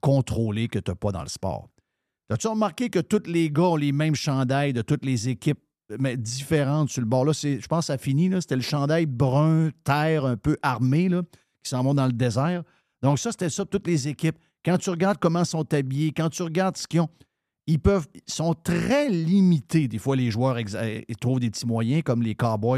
contrôlées que tu n'as pas dans le sport. Tu tu remarqué que tous les gars ont les mêmes chandails de toutes les équipes mais différentes. Sur le bord là, c'est, je pense que ça a fini. Là, c'était le chandail brun, terre un peu armé là, qui s'en vont dans le désert. Donc ça, c'était ça toutes les équipes. Quand tu regardes comment sont habillés, quand tu regardes ce qu'ils ont, ils peuvent, ils sont très limités. Des fois, les joueurs trouvent des petits moyens, comme les